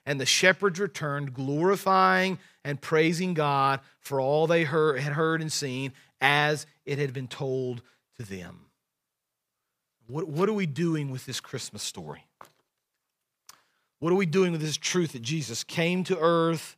And the shepherds returned, glorifying and praising God for all they heard, had heard and seen, as it had been told to them. What, what are we doing with this Christmas story? What are we doing with this truth that Jesus came to earth,